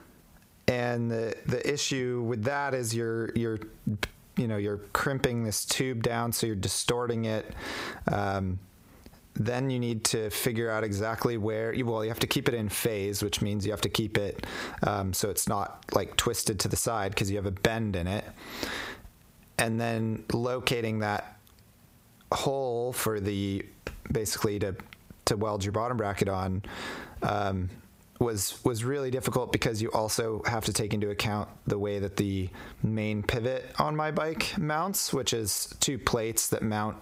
and the, the issue with that is you're you're you know you're crimping this tube down so you're distorting it um then you need to figure out exactly where you well you have to keep it in phase which means you have to keep it um, so it's not like twisted to the side because you have a bend in it and then locating that hole for the basically to to weld your bottom bracket on um was was really difficult because you also have to take into account the way that the main pivot on my bike mounts which is two plates that mount